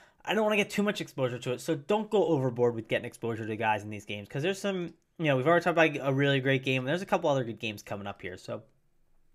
I don't want to get too much exposure to it. So don't go overboard with getting exposure to guys in these games because there's some, you know, we've already talked about a really great game, and there's a couple other good games coming up here. So,